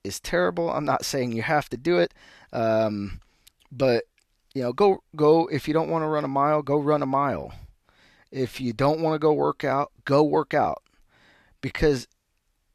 is terrible. I'm not saying you have to do it, um, but you know, go go. If you don't want to run a mile, go run a mile. If you don't want to go work out, go work out. Because